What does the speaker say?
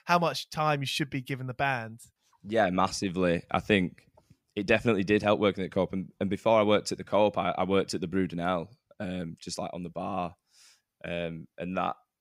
How much time you should be giving the band. Yeah, massively. I think. It definitely did help working at the Co-op. And, and before I worked at the Co-op, I, I worked at the Brudinelle, um, just like on the bar. Um, and that,